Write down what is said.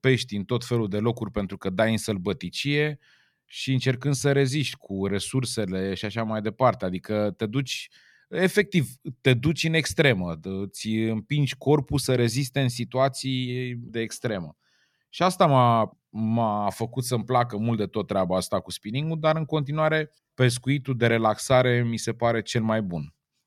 pești în tot felul de locuri pentru că dai în sălbăticie și încercând să reziști cu resursele și așa mai departe. Adică te duci, efectiv, te duci în extremă, îți împingi corpul să reziste în situații de extremă. Și asta m-a, m-a făcut să-mi placă mult de tot treaba asta cu spinning dar în continuare pescuitul de relaxare mi se pare cel mai bun.